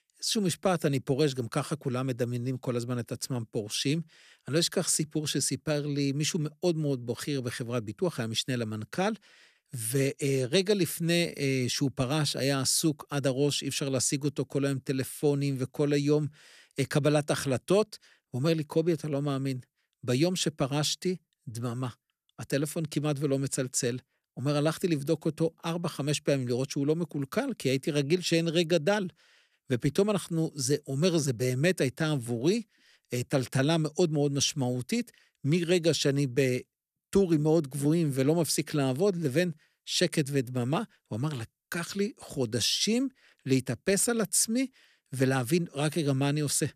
איזשהו משפט אני פורש, גם ככה כולם מדמיינים כל הזמן את עצמם פורשים. אני לא אשכח סיפור שסיפר לי מישהו מאוד מאוד בוכר בחברת ביטוח, היה משנה למנכ״ל, ורגע לפני שהוא פרש, היה עסוק עד הראש, אי אפשר להשיג אותו כל היום טלפונים וכל היום קבלת החלטות. הוא אומר לי, קובי, אתה לא מאמין. ביום שפרשתי, דממה. הטלפון כמעט ולא מצלצל. הוא אומר, הלכתי לבדוק אותו ארבע-חמש פעמים, לראות שהוא לא מקולקל, כי הייתי רגיל שאין רגע דל. ופתאום אנחנו, זה אומר, זה באמת הייתה עבורי טלטלה מאוד מאוד משמעותית. מרגע שאני בטורים מאוד גבוהים ולא מפסיק לעבוד, לבין שקט ודממה, הוא אמר, לקח לי חודשים להתאפס על עצמי ולהבין רק רגע מה אני עושה.